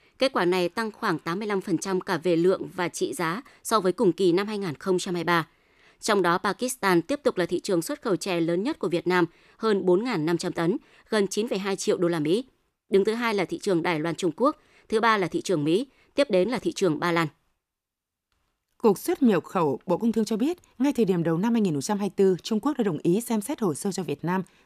Kết quả này tăng khoảng 85% cả về lượng và trị giá so với cùng kỳ năm 2023. Trong đó, Pakistan tiếp tục là thị trường xuất khẩu chè lớn nhất của Việt Nam, hơn 4.500 tấn, gần 9,2 triệu đô la Mỹ. Đứng thứ hai là thị trường Đài Loan Trung Quốc, thứ ba là thị trường Mỹ, tiếp đến là thị trường Ba Lan. Cục xuất nhập khẩu Bộ Công Thương cho biết, ngay thời điểm đầu năm 2024, Trung Quốc đã đồng ý xem xét hồ sơ cho Việt Nam